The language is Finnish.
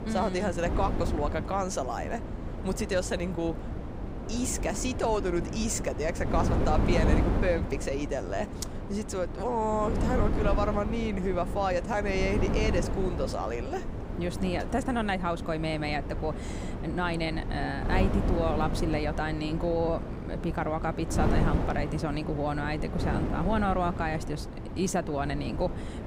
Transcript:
Sä oot ihan sille kakkosluokan kansalainen. Mutta sitten jos sä niin kuin iskä, sitoutunut iskä, tiedätkö niin niin sit sä kasvattaa pienen pömpiksen itselleen, niin sitten sä että hän on kyllä varmaan niin hyvä fai, että hän ei ehdi edes kuntosalille. Niin. Tästä on näitä hauskoja meemejä, että kun nainen ää, äiti tuo lapsille jotain niin kuin pikaruoka, pizzaa tai hamppareita, niin se on niin kuin huono äiti, kun se antaa huonoa ruokaa. Ja jos isä tuo ne niin kuin